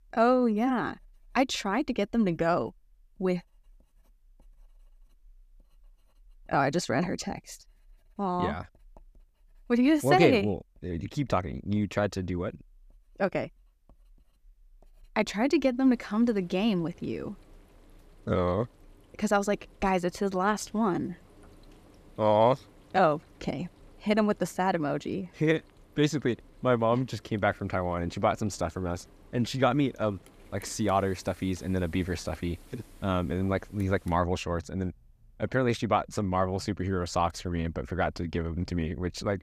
Oh yeah, I tried to get them to go with. Oh, I just read her text. Aww. Yeah, what are you gonna well, say? Okay, well, you keep talking. You tried to do what? Okay, I tried to get them to come to the game with you. Oh, uh-huh. because I was like, guys, it's his last one. Oh. Uh-huh. Okay. Hit him with the sad emoji. Basically, my mom just came back from Taiwan and she bought some stuff for us. And she got me a, like sea otter stuffies and then a beaver stuffy um, and like these like Marvel shorts. And then apparently she bought some Marvel superhero socks for me, but forgot to give them to me, which